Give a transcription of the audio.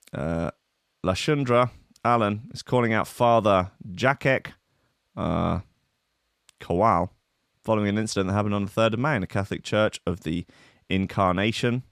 LaShundra. Alan is calling out Father Jackek uh, Kowal following an incident that happened on the 3rd of May in the Catholic Church of the Incarnation